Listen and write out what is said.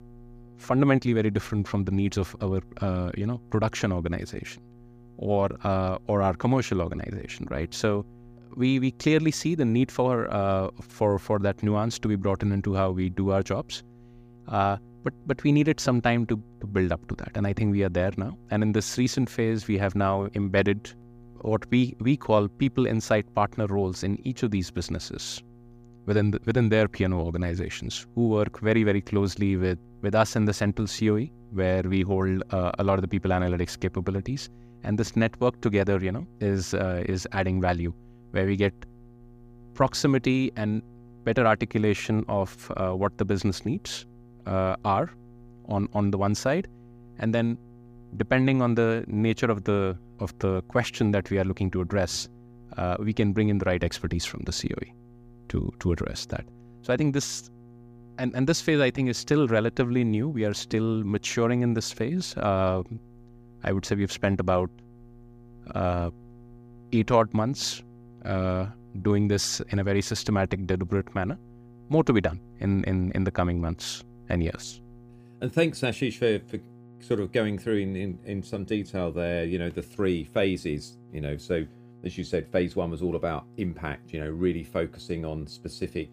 fundamentally very different from the needs of our uh, you know production organization or uh, or our commercial organization right so we we clearly see the need for uh, for for that nuance to be brought in into how we do our jobs uh, but but we needed some time to to build up to that and i think we are there now and in this recent phase we have now embedded what we we call people inside partner roles in each of these businesses within the, within their piano organizations who work very very closely with with us in the central coe where we hold uh, a lot of the people analytics capabilities and this network together you know is uh, is adding value where we get proximity and better articulation of uh, what the business needs uh, are on on the one side and then depending on the nature of the of the question that we are looking to address uh, we can bring in the right expertise from the coe to to address that so i think this and, and this phase, I think, is still relatively new. We are still maturing in this phase. Uh, I would say we've spent about uh, eight-odd months uh, doing this in a very systematic, deliberate manner. More to be done in, in in the coming months and years. And thanks, Ashish, for sort of going through in, in, in some detail there, you know, the three phases, you know. So, as you said, phase one was all about impact, you know, really focusing on specific